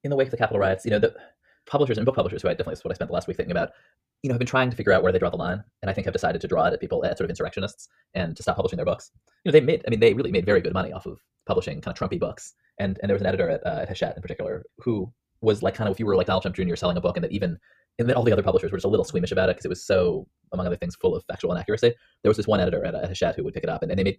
in the wake of the Capitol riots, you know, the Publishers and book publishers, who I definitely this is what I spent the last week thinking about, you know, have been trying to figure out where they draw the line, and I think have decided to draw it at people at sort of insurrectionists and to stop publishing their books. You know, they made, I mean, they really made very good money off of publishing kind of Trumpy books, and and there was an editor at uh, at Hachette in particular who was like kind of if you were like Donald Trump Jr. selling a book, and that even. And then all the other publishers were just a little squeamish about it because it was so, among other things, full of factual inaccuracy. There was this one editor at uh, at Hachette who would pick it up, and, and they made